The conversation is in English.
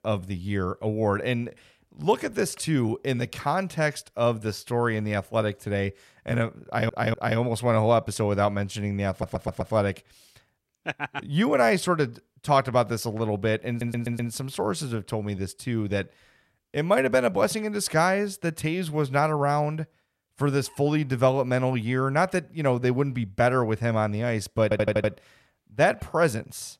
of the year award and look at this too in the context of the story in the athletic today and i almost want a whole episode without mentioning the athletic you and i sort of talked about this a little bit and some sources have told me this too that it might have been a blessing in disguise that Taze was not around for this fully developmental year not that you know they wouldn't be better with him on the ice but that presence